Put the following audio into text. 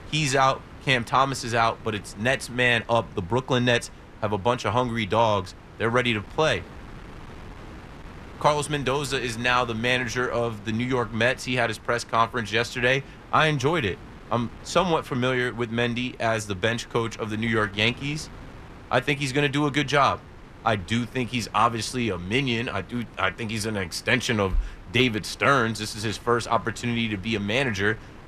he's out. Cam Thomas is out, but it's Nets man up. The Brooklyn Nets have a bunch of hungry dogs. They're ready to play. Carlos Mendoza is now the manager of the New York Mets. He had his press conference yesterday. I enjoyed it. I'm somewhat familiar with Mendy as the bench coach of the New York Yankees. I think he's going to do a good job. I do think he's obviously a minion. I do. I think he's an extension of David Stearns. This is his first opportunity to be a manager.